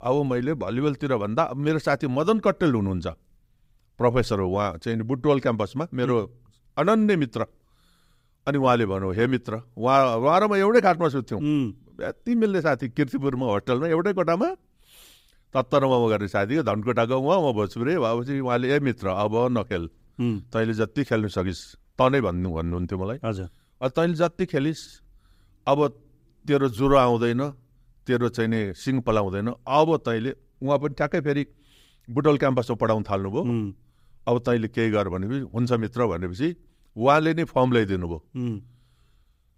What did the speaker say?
अब मैले भलिबलतिर भन्दा अब मेरो साथी मदन कट्टेल हुनुहुन्छ प्रोफेसर हो उहाँ चाहिँ बुटवल क्याम्पसमा मेरो अनन्य मित्र अनि उहाँले भनौँ हे मित्र उहाँ उहाँ र म एउटै घाटमा सुत्थ्यौँ यति मिल्ने साथी किर्तिपुरमा होटलमा एउटै कोटामा तत्तर म गर्ने साथी धनकोटाको वहाँ म भोजुर रे भएपछि उहाँले ए मित्र अब नखेल mm. तैँले जति खेल्नु सकिस् नै भन्नु भन्नुहुन्थ्यो मलाई हजुर तैँले जति खेलिस् अब तेरो ज्वरो आउँदैन तेरो चाहिँ नि सिङपल आउँदैन अब तैँले उहाँ पनि ठ्याक्कै फेरि बुटौल क्याम्पसमा पढाउनु थाल्नुभयो अब तैँले केही गर भनेपछि हुन्छ मित्र भनेपछि उहाँले नै फर्म ल्याइदिनु